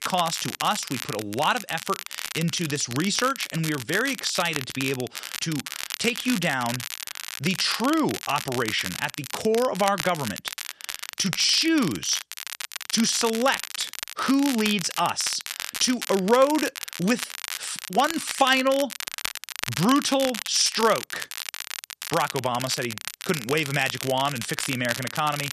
cost to us. We put a lot of effort into this research, and we are very excited to be able to take you down the true operation at the core of our government to choose, to select who leads us, to erode with f- one final. Brutal stroke. Barack Obama said he couldn't wave a magic wand and fix the American economy.